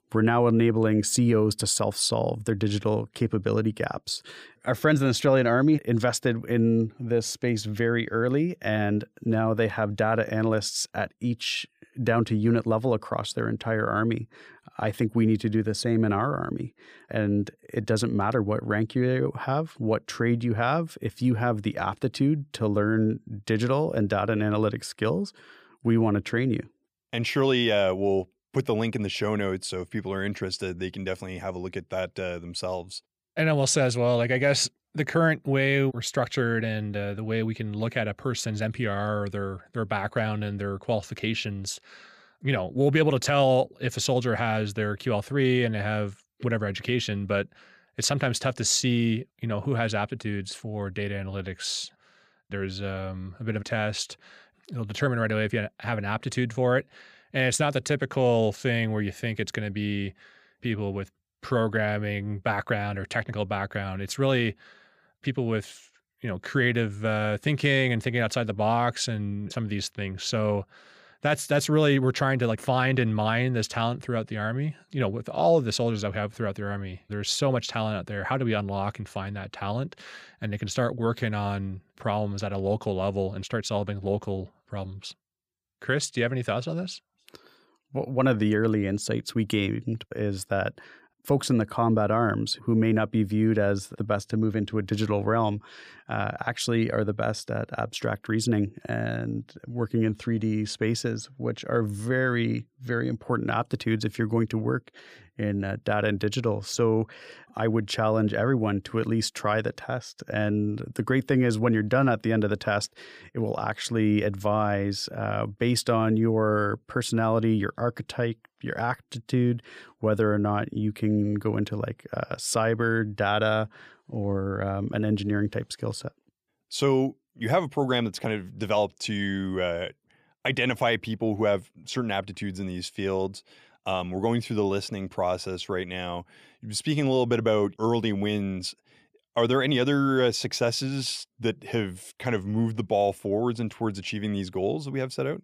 we're now enabling CEOs to self solve their digital capability gaps. Our friends in the Australian Army invested in this space very early, and now they have data analysts at each down to unit level across their entire army. I think we need to do the same in our army. And it doesn't matter what rank you have, what trade you have, if you have the aptitude to learn digital and data and analytics skills, we want to train you. And surely uh, we'll put the link in the show notes. So if people are interested, they can definitely have a look at that uh, themselves. And I will say as well, like, I guess the current way we're structured and uh, the way we can look at a person's NPR or their their background and their qualifications you know we'll be able to tell if a soldier has their ql3 and they have whatever education but it's sometimes tough to see you know who has aptitudes for data analytics there's um, a bit of a test it'll determine right away if you have an aptitude for it and it's not the typical thing where you think it's going to be people with programming background or technical background it's really people with you know creative uh, thinking and thinking outside the box and some of these things so that's, that's really, we're trying to like find and mine this talent throughout the army. You know, with all of the soldiers that we have throughout the army, there's so much talent out there. How do we unlock and find that talent? And they can start working on problems at a local level and start solving local problems. Chris, do you have any thoughts on this? Well, one of the early insights we gained is that folks in the combat arms who may not be viewed as the best to move into a digital realm... Uh, actually, are the best at abstract reasoning and working in 3D spaces, which are very, very important aptitudes if you're going to work in uh, data and digital. So, I would challenge everyone to at least try the test. And the great thing is, when you're done at the end of the test, it will actually advise uh, based on your personality, your archetype, your aptitude, whether or not you can go into like uh, cyber data. Or um, an engineering type skill set. So, you have a program that's kind of developed to uh, identify people who have certain aptitudes in these fields. Um, we're going through the listening process right now. Speaking a little bit about early wins, are there any other uh, successes that have kind of moved the ball forwards and towards achieving these goals that we have set out?